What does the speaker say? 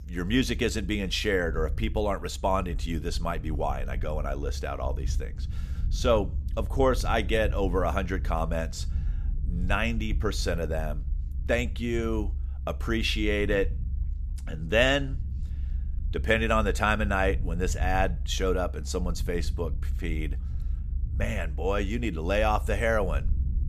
your music isn't being shared or if people aren't responding to you, this might be why. And I go and I list out all these things. So of course I get over a hundred comments, 90% of them. Thank you, appreciate it. And then, depending on the time of night, when this ad showed up in someone's Facebook feed, man, boy, you need to lay off the heroin